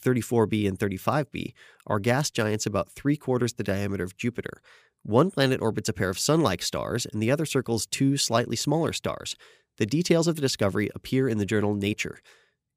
34b and 35b, are gas giants about three quarters the diameter of Jupiter. One planet orbits a pair of sun like stars, and the other circles two slightly smaller stars. The details of the discovery appear in the journal Nature.